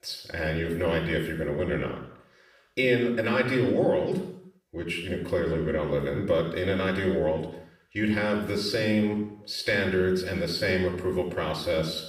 and you have no idea if you're going to win or not. In an ideal world, which you know clearly we don't live in, but in an ideal world, you'd have the same standards and the same approval process